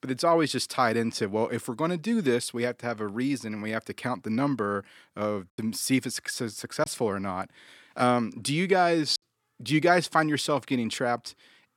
it's always just tied into well if we're going to do this we have to have a reason and we have to count the number of to see if it's successful or not um, do you guys do you guys find yourself getting trapped